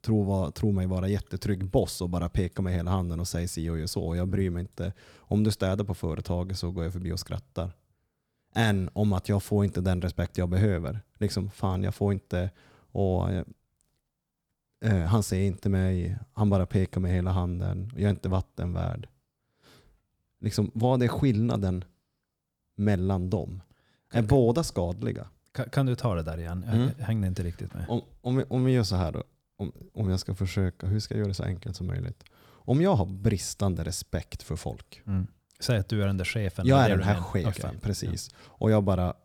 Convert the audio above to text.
tror tro mig vara jättetrygg boss och bara pekar med hela handen och säger si och ju så. Och jag bryr mig inte. Om du städar på företaget så går jag förbi och skrattar. Än om att jag får inte den respekt jag behöver. liksom Fan, jag får inte. Åh, eh, han ser inte mig. Han bara pekar med hela handen. Och jag är inte vatten värd. Liksom, vad är skillnaden mellan dem? Är mm. båda skadliga? Kan du ta det där igen? Jag mm. hängde inte riktigt med. Om vi gör så här då. Om, om jag ska försöka. Hur ska jag göra det så enkelt som möjligt? Om jag har bristande respekt för folk. Mm. Säg att du är den där chefen. Jag är den här hem? chefen, Okej. precis. Ja. Och jag bara,